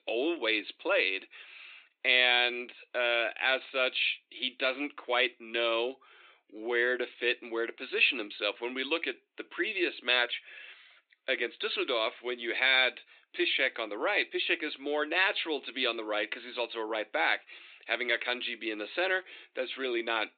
always played. And uh, as such, he doesn't quite know where to fit and where to position himself. When we look at the previous match against Dusseldorf, when you had Piszek on the right, Piszek is more natural to be on the right because he's also a right back. Having Akanji be in the center, that's really not